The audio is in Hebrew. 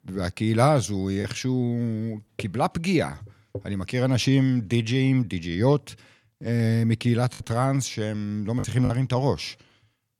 והקהילה הזו היא איכשהו קיבלה פגיעה. אני מכיר אנשים די-ג'ים, די-ג'יות. Uh, מקהילת הטראנס שהם לא מצליחים להרים את הראש. נגיד,